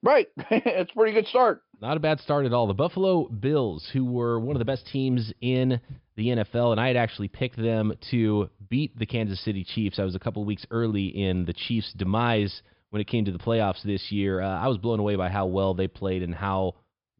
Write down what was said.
Right, it's a pretty good start. Not a bad start at all. The Buffalo Bills, who were one of the best teams in the NFL, and I had actually picked them to beat the Kansas City Chiefs. I was a couple of weeks early in the Chiefs' demise when it came to the playoffs this year. Uh, I was blown away by how well they played and how